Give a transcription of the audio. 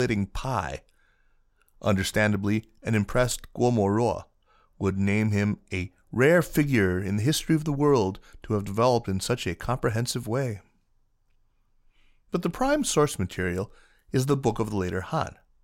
pi. Understandably, an impressed Guo Moruo would name him a rare figure in the history of the world to have developed in such a comprehensive way. But the prime source material is the book of the later Han,